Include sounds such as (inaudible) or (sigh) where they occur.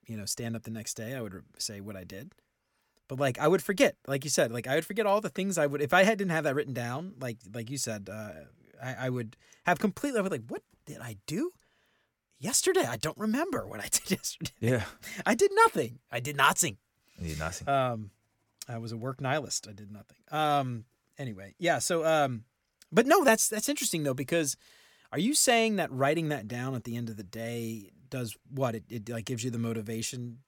you know, stand up the next day, I would re- say what I did. But like I would forget, like you said, like I would forget all the things I would if I had didn't have that written down, like like you said, uh, I, I would have completely I would like what did I do yesterday? I don't remember what I did yesterday. Yeah, (laughs) I did nothing. I did not sing. Need nothing. Um, i was a work nihilist i did nothing um, anyway yeah so um, but no that's that's interesting though because are you saying that writing that down at the end of the day does what it, it like gives you the motivation